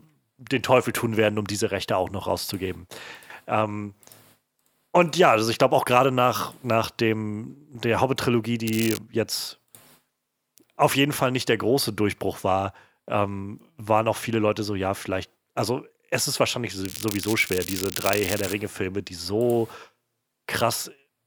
den Teufel tun werden, um diese Rechte auch noch rauszugeben. Ähm und ja, also ich glaube auch gerade nach, nach dem der Hobbit-Trilogie, die jetzt auf jeden Fall nicht der große Durchbruch war, ähm, waren auch viele Leute so, ja vielleicht, also es ist wahrscheinlich sowieso schwer, diese drei Herr-der-Ringe-Filme, die so krass